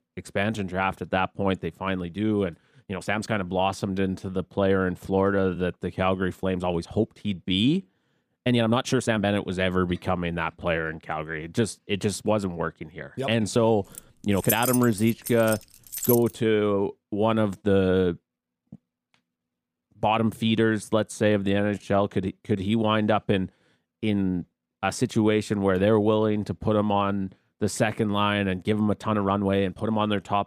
expansion draft at that point, they finally do. And you know, Sam's kind of blossomed into the player in Florida that the Calgary Flames always hoped he'd be. And yet I'm not sure Sam Bennett was ever becoming that player in Calgary. It just it just wasn't working here. Yep. And so, you know, could Adam Rizicka go to one of the bottom feeders let's say of the NHL could he, could he wind up in in a situation where they're willing to put him on the second line and give him a ton of runway and put him on their top